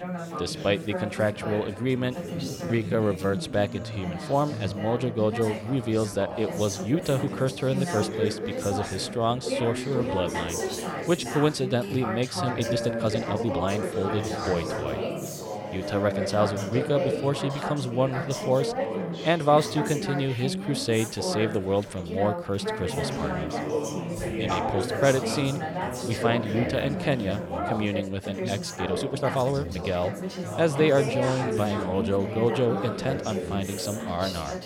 Despite the contractual agreement, Rika reverts back into human form as Mojo Gojo reveals that it was Yuta who cursed her in the first place because of his strong sorcerer bloodline, which coincidentally makes him a distant cousin of the blindfolded boy toy. Yuta reconciles with Rika before she becomes one with the Force and vows to continue his crusade to save the world from more cursed Christmas parties. In a post credit scene, we find Yuta and Kenya communing with an ex Gato superstar follower, Miguel, as they are joined by Mojo Gojo intent on finding some R and